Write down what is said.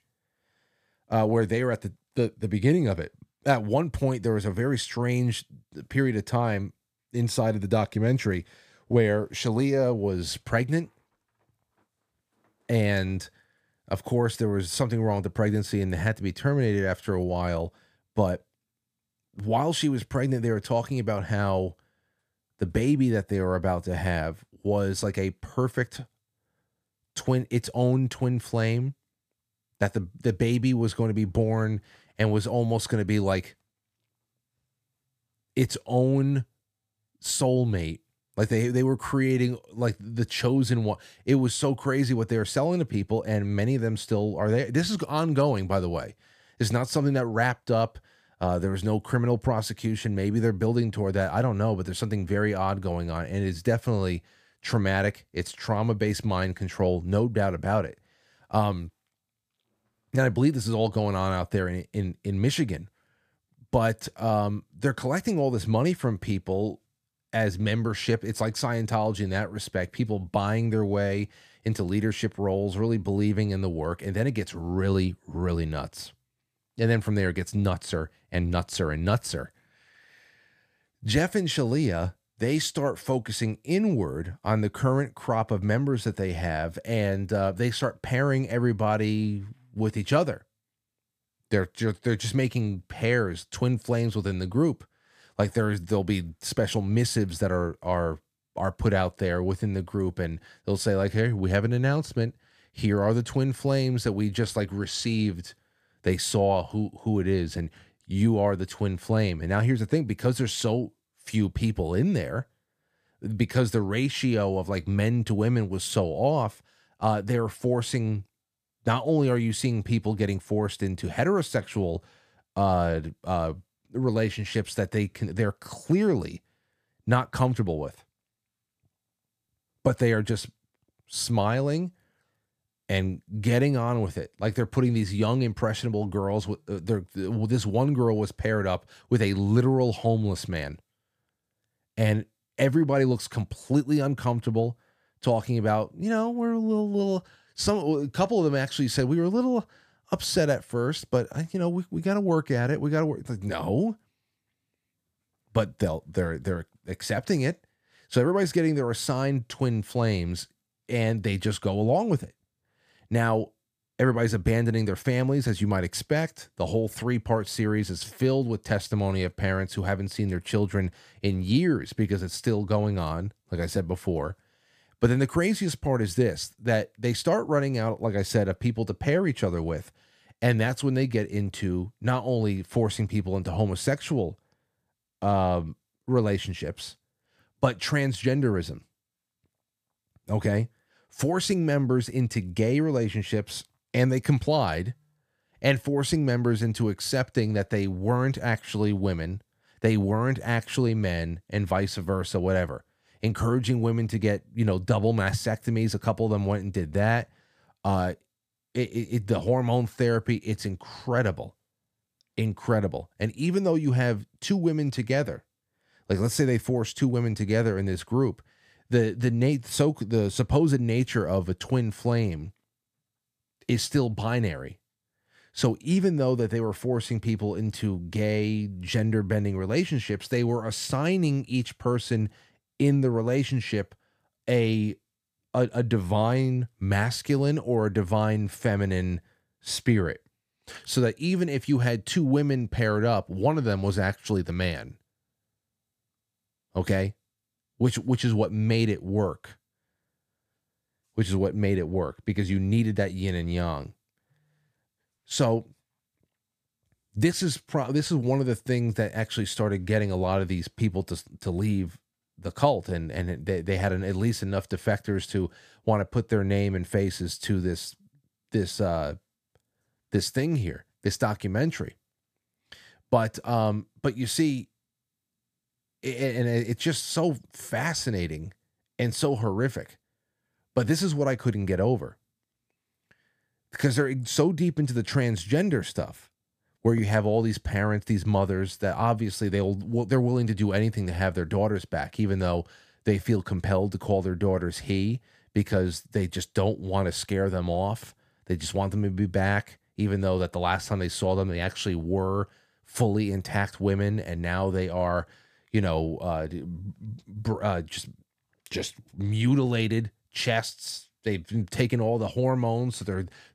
uh, where they were at the. The, the beginning of it. At one point, there was a very strange period of time inside of the documentary where Shalia was pregnant. And of course, there was something wrong with the pregnancy and it had to be terminated after a while. But while she was pregnant, they were talking about how the baby that they were about to have was like a perfect twin, its own twin flame, that the, the baby was going to be born. And was almost gonna be like its own soulmate. Like they, they were creating like the chosen one. It was so crazy what they were selling to people, and many of them still are there. This is ongoing, by the way. It's not something that wrapped up. Uh, there was no criminal prosecution. Maybe they're building toward that. I don't know, but there's something very odd going on, and it's definitely traumatic. It's trauma-based mind control, no doubt about it. Um and i believe this is all going on out there in, in, in michigan. but um, they're collecting all this money from people as membership. it's like scientology in that respect, people buying their way into leadership roles, really believing in the work. and then it gets really, really nuts. and then from there, it gets nutser and nutser and nutser. jeff and shalia, they start focusing inward on the current crop of members that they have, and uh, they start pairing everybody with each other. They're they're just making pairs, twin flames within the group. Like there's there'll be special missives that are are are put out there within the group and they'll say like, "Hey, we have an announcement. Here are the twin flames that we just like received. They saw who who it is and you are the twin flame." And now here's the thing because there's so few people in there because the ratio of like men to women was so off, uh they're forcing not only are you seeing people getting forced into heterosexual uh, uh, relationships that they they are clearly not comfortable with—but they are just smiling and getting on with it, like they're putting these young, impressionable girls with uh, this one girl was paired up with a literal homeless man, and everybody looks completely uncomfortable talking about, you know, we're a little, little some a couple of them actually said we were a little upset at first but I, you know we, we got to work at it we got to work it's like no but they'll, they're they're accepting it so everybody's getting their assigned twin flames and they just go along with it now everybody's abandoning their families as you might expect the whole three-part series is filled with testimony of parents who haven't seen their children in years because it's still going on like i said before but then the craziest part is this that they start running out, like I said, of people to pair each other with. And that's when they get into not only forcing people into homosexual um, relationships, but transgenderism. Okay? Forcing members into gay relationships and they complied, and forcing members into accepting that they weren't actually women, they weren't actually men, and vice versa, whatever encouraging women to get you know double mastectomies a couple of them went and did that uh it, it, it, the hormone therapy it's incredible incredible and even though you have two women together like let's say they force two women together in this group the the nate so the supposed nature of a twin flame is still binary so even though that they were forcing people into gay gender bending relationships they were assigning each person in the relationship a, a a divine masculine or a divine feminine spirit so that even if you had two women paired up one of them was actually the man okay which which is what made it work which is what made it work because you needed that yin and yang so this is pro this is one of the things that actually started getting a lot of these people to to leave the cult and, and they they had an, at least enough defectors to want to put their name and faces to this this uh this thing here this documentary, but um but you see. And it, it, it's just so fascinating, and so horrific, but this is what I couldn't get over. Because they're so deep into the transgender stuff. Where you have all these parents, these mothers, that obviously they'll will, they're willing to do anything to have their daughters back, even though they feel compelled to call their daughters "he" because they just don't want to scare them off. They just want them to be back, even though that the last time they saw them, they actually were fully intact women, and now they are, you know, uh, uh, just just mutilated chests. They've taken all the hormones. So their